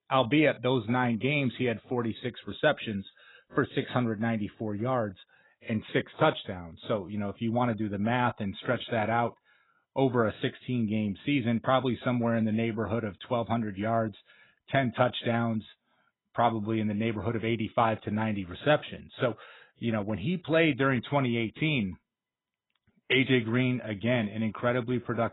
albeit those nine games, he had 46 receptions for 694 yards and six touchdowns. So, you know, if you want to do the math and stretch that out over a 16 game season, probably somewhere in the neighborhood of 1,200 yards, 10 touchdowns, probably in the neighborhood of 85 to 90 receptions. So, you know, when he played during 2018, aj green again an incredibly